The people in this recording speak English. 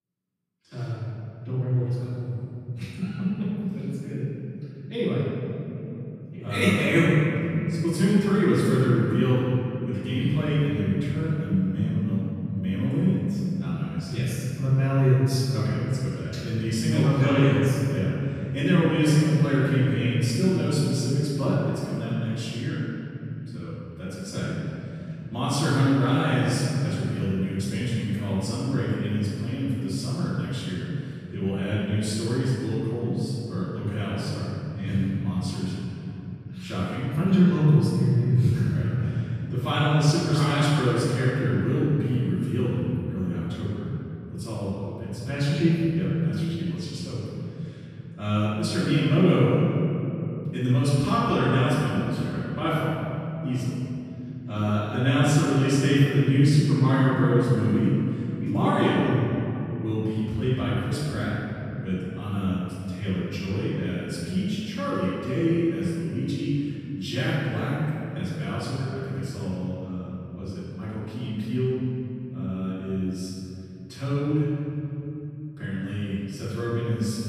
Um, don't remember what it's called, but it's good. Anyway, Anyway. Um, anyhow, Splatoon three was further revealed with gameplay and the return of mammals, i don't know you said yes. that Mammalians. okay let's go with that in the single Mammalians. player, yeah and there will be a single player campaign still no specifics but it's coming out next year so that's exciting monster hunter rise has revealed a new expansion called sunbreak and is planned for the summer of next year it will add new stories locales or locales sorry and monsters Shocking! Find your locals near you. Right. the final Super Rawr. Smash Bros. character will be revealed in early October. Let's all hope it's Master, Master Chief. Chief. Yep, Master Chief. Let's just hope. Uh, Mr. Miyamoto, in the most popular announcement of this direct by far, easily uh, mm-hmm. announced a release date for the new Super Mario Bros. movie. Mario thinking? will be played by Chris Pratt with anna taylor joy as peach charlie day as luigi jack black as bowser i think i saw uh, was it michael kean peel uh, is toad apparently seth rogen is